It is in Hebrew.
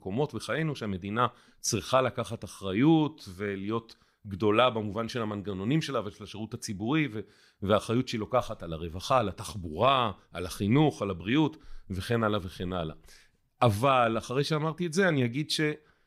בחיינו שהמדינה צריכה לקחת אחריות ולהיות... גדולה במובן של המנגנונים שלה ושל השירות הציבורי ו- והאחריות שהיא לוקחת על הרווחה, על התחבורה, על החינוך, על הבריאות וכן הלאה וכן הלאה. אבל אחרי שאמרתי את זה אני אגיד